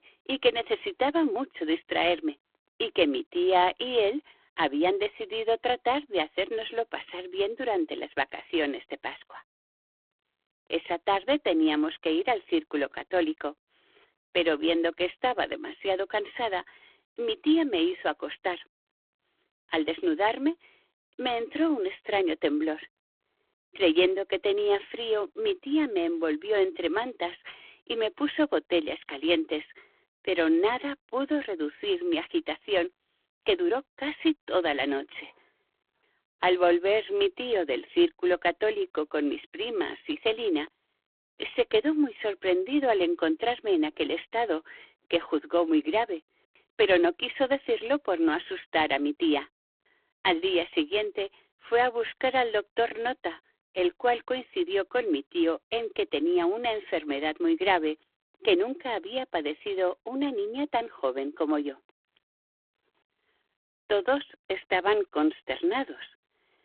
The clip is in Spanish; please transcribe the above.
y que necesitaba mucho distraerme, y que mi tía y él habían decidido tratar de hacérnoslo pasar bien durante las vacaciones de Pascua. Esa tarde teníamos que ir al círculo católico, pero viendo que estaba demasiado cansada, mi tía me hizo acostar. Al desnudarme, me entró un extraño temblor. Creyendo que tenía frío, mi tía me envolvió entre mantas y me puso botellas calientes, pero nada pudo reducir mi agitación, que duró casi toda la noche. Al volver mi tío del círculo católico con mis primas y Celina, se quedó muy sorprendido al encontrarme en aquel estado, que juzgó muy grave, pero no quiso decirlo por no asustar a mi tía. Al día siguiente fue a buscar al doctor Nota, el cual coincidió con mi tío en que tenía una enfermedad muy grave que nunca había padecido una niña tan joven como yo. Todos estaban consternados.